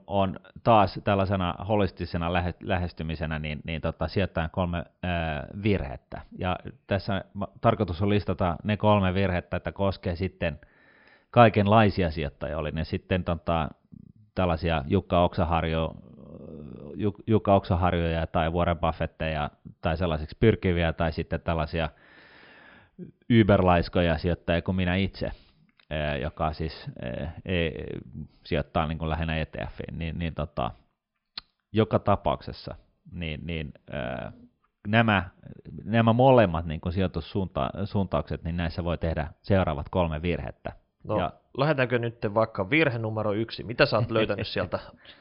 on taas tällaisena holistisena lähe, lähestymisenä niin, niin, tota, sijoittajan kolme ää, virhettä ja tässä tarkoitus on listata ne kolme virhettä, että koskee sitten kaikenlaisia sijoittajia, oli ne sitten tontaa, tällaisia Jukka Oksaharjoja Jukka tai Vuoren tai sellaiseksi pyrkiviä tai sitten tällaisia Uberlaiskoja sijoittajia kuin minä itse joka siis sijoittaa niin lähinnä ETFiin, niin, niin tota, joka tapauksessa niin, niin, nämä, nämä molemmat niin sijoitussuunta, suuntaukset niin näissä voi tehdä seuraavat kolme virhettä. No lähdetäänkö nyt vaikka virhe numero yksi. Mitä sä oot löytänyt sieltä